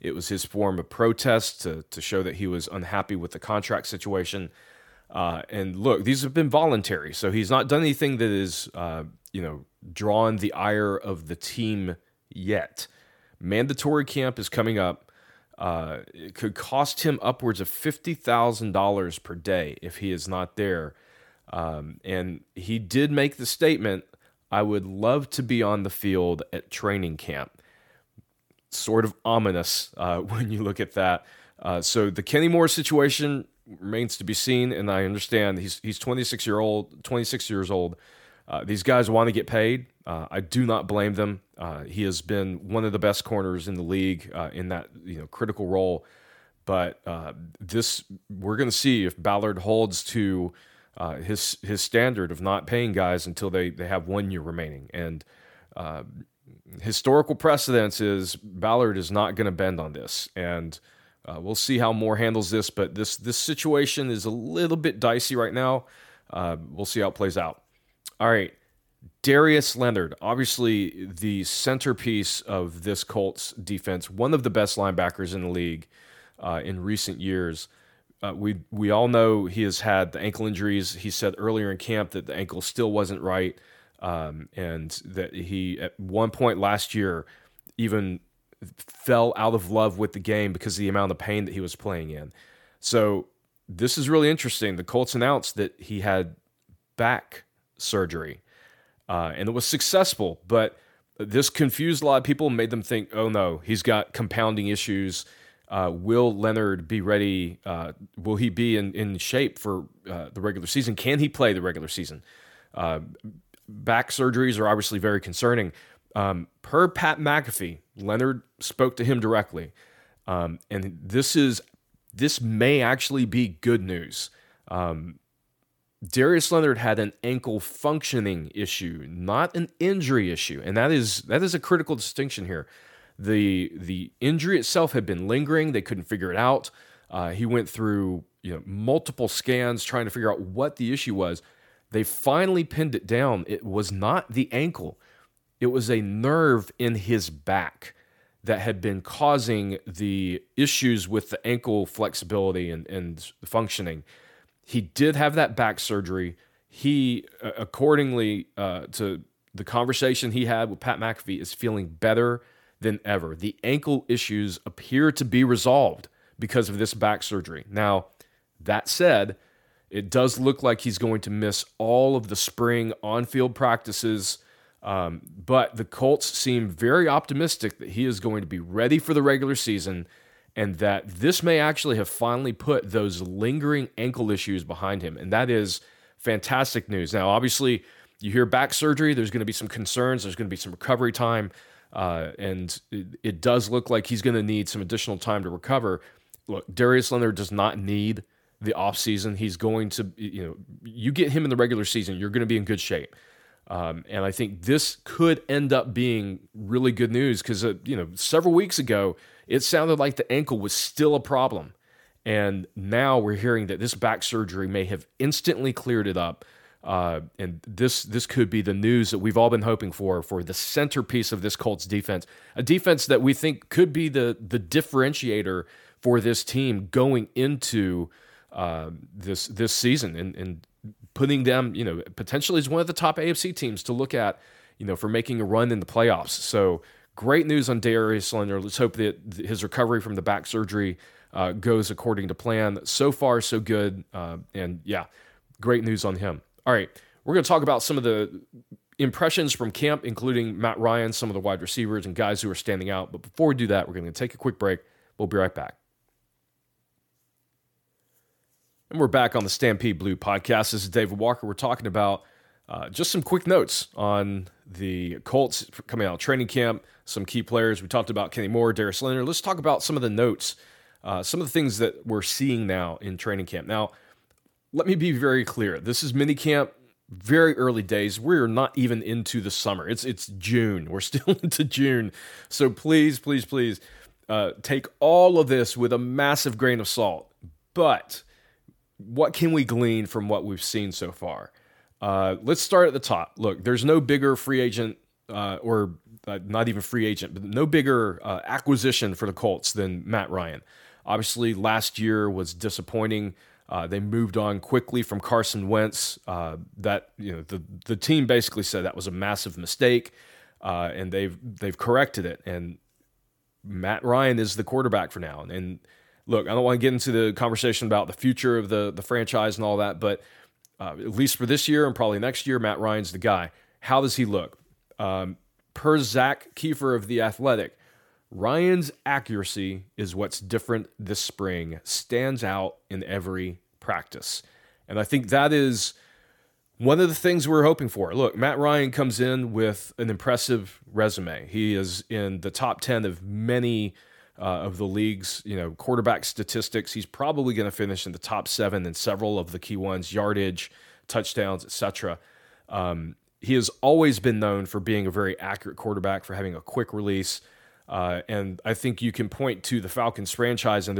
It was his form of protest to to show that he was unhappy with the contract situation. Uh, and look, these have been voluntary, so he's not done anything that is, uh, you know, drawn the ire of the team. Yet, mandatory camp is coming up. Uh, it could cost him upwards of fifty thousand dollars per day if he is not there. Um, and he did make the statement, "I would love to be on the field at training camp." Sort of ominous uh, when you look at that. Uh, so the Kenny Moore situation remains to be seen. And I understand he's he's twenty six year old twenty six years old. Uh, these guys want to get paid. Uh, I do not blame them. Uh, he has been one of the best corners in the league uh, in that you know critical role. But uh, this, we're going to see if Ballard holds to uh, his his standard of not paying guys until they they have one year remaining. And uh, historical precedence is Ballard is not going to bend on this. And uh, we'll see how Moore handles this. But this this situation is a little bit dicey right now. Uh, we'll see how it plays out. All right, Darius Leonard, obviously the centerpiece of this Colts defense, one of the best linebackers in the league uh, in recent years. Uh, we we all know he has had the ankle injuries. He said earlier in camp that the ankle still wasn't right, um, and that he at one point last year even fell out of love with the game because of the amount of pain that he was playing in. So this is really interesting. The Colts announced that he had back surgery uh, and it was successful but this confused a lot of people and made them think oh no he's got compounding issues uh, will leonard be ready uh, will he be in, in shape for uh, the regular season can he play the regular season uh, back surgeries are obviously very concerning um, per pat mcafee leonard spoke to him directly um, and this is this may actually be good news um, Darius Leonard had an ankle functioning issue, not an injury issue. And that is that is a critical distinction here. The the injury itself had been lingering. They couldn't figure it out. Uh, he went through you know, multiple scans trying to figure out what the issue was. They finally pinned it down. It was not the ankle, it was a nerve in his back that had been causing the issues with the ankle flexibility and, and functioning he did have that back surgery he accordingly uh, to the conversation he had with pat mcafee is feeling better than ever the ankle issues appear to be resolved because of this back surgery now that said it does look like he's going to miss all of the spring on-field practices um, but the colts seem very optimistic that he is going to be ready for the regular season And that this may actually have finally put those lingering ankle issues behind him. And that is fantastic news. Now, obviously, you hear back surgery, there's going to be some concerns, there's going to be some recovery time. uh, And it it does look like he's going to need some additional time to recover. Look, Darius Leonard does not need the offseason. He's going to, you know, you get him in the regular season, you're going to be in good shape. Um, And I think this could end up being really good news because, you know, several weeks ago, it sounded like the ankle was still a problem, and now we're hearing that this back surgery may have instantly cleared it up, uh, and this this could be the news that we've all been hoping for for the centerpiece of this Colts defense, a defense that we think could be the the differentiator for this team going into uh, this this season, and and putting them you know potentially as one of the top AFC teams to look at you know for making a run in the playoffs. So. Great news on Darius Linder. Let's hope that his recovery from the back surgery uh, goes according to plan. So far, so good. Uh, and yeah, great news on him. All right. We're going to talk about some of the impressions from camp, including Matt Ryan, some of the wide receivers, and guys who are standing out. But before we do that, we're going to take a quick break. We'll be right back. And we're back on the Stampede Blue podcast. This is David Walker. We're talking about. Uh, just some quick notes on the Colts coming out of training camp, some key players. We talked about Kenny Moore, Darius Leonard. Let's talk about some of the notes, uh, some of the things that we're seeing now in training camp. Now, let me be very clear. This is mini camp, very early days. We're not even into the summer. It's, it's June. We're still into June. So please, please, please uh, take all of this with a massive grain of salt. But what can we glean from what we've seen so far? Uh, let's start at the top look there's no bigger free agent uh, or uh, not even free agent but no bigger uh, acquisition for the Colts than Matt Ryan. obviously last year was disappointing. Uh, they moved on quickly from Carson wentz uh, that you know the the team basically said that was a massive mistake uh, and they've they've corrected it and Matt Ryan is the quarterback for now and, and look, I don't want to get into the conversation about the future of the the franchise and all that but uh, at least for this year and probably next year, Matt Ryan's the guy. How does he look? Um, per Zach Kiefer of The Athletic, Ryan's accuracy is what's different this spring, stands out in every practice. And I think that is one of the things we're hoping for. Look, Matt Ryan comes in with an impressive resume, he is in the top 10 of many. Uh, of the league's, you know, quarterback statistics, he's probably going to finish in the top seven in several of the key ones: yardage, touchdowns, etc. Um, he has always been known for being a very accurate quarterback, for having a quick release, uh, and I think you can point to the Falcons franchise and